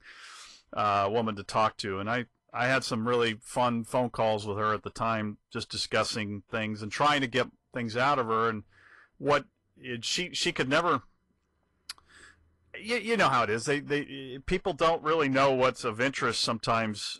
woman to talk to, and I, I had some really fun phone calls with her at the time, just discussing things and trying to get things out of her and what she she could never you, you know how it is they, they people don't really know what's of interest sometimes